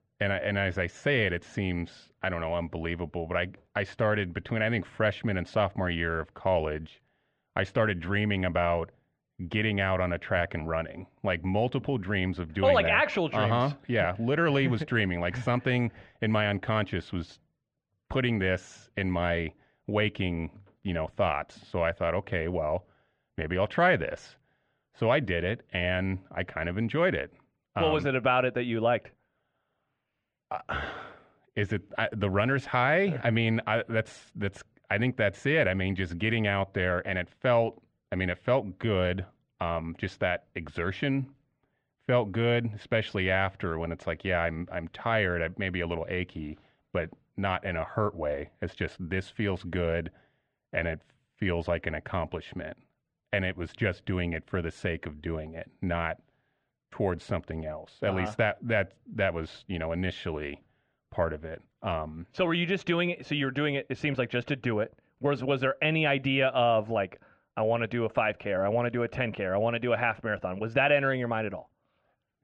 And, I, and as i say it, it seems, i don't know, unbelievable, but I, I started between i think freshman and sophomore year of college, i started dreaming about getting out on a track and running, like multiple dreams of doing well, like that. like actual dreams. Uh-huh. yeah, literally was dreaming like something in my unconscious was putting this in my waking you know, thoughts. so i thought, okay, well, maybe i'll try this. so i did it, and i kind of enjoyed it. what um, was it about it that you liked? Uh, is it uh, the runner's high? I mean, I that's that's I think that's it. I mean, just getting out there and it felt, I mean, it felt good um just that exertion felt good, especially after when it's like, yeah, I'm I'm tired, I maybe a little achy, but not in a hurt way. It's just this feels good and it feels like an accomplishment. And it was just doing it for the sake of doing it, not towards something else uh-huh. at least that that that was you know initially part of it um so were you just doing it so you're doing it it seems like just to do it Was was there any idea of like i want to do a 5k or i want to do a 10k or i want to do a half marathon was that entering your mind at all